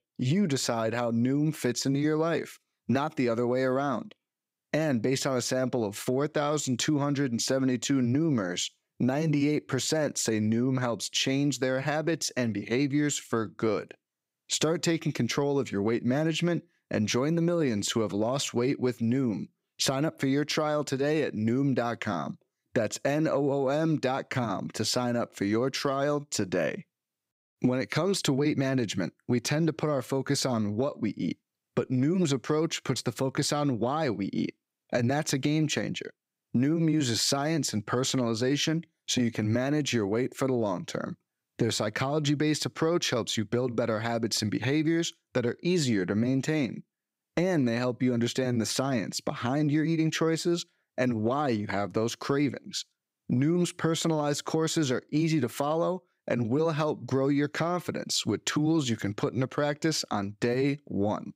You decide how Noom fits into your life, not the other way around. And based on a sample of 4,272 Noomers, 98% say Noom helps change their habits and behaviors for good. Start taking control of your weight management and join the millions who have lost weight with Noom. Sign up for your trial today at Noom.com. That's N O O M.com to sign up for your trial today. When it comes to weight management, we tend to put our focus on what we eat. But Noom's approach puts the focus on why we eat, and that's a game changer. Noom uses science and personalization so you can manage your weight for the long term. Their psychology based approach helps you build better habits and behaviors that are easier to maintain. And they help you understand the science behind your eating choices and why you have those cravings. Noom's personalized courses are easy to follow. And will help grow your confidence with tools you can put into practice on day one.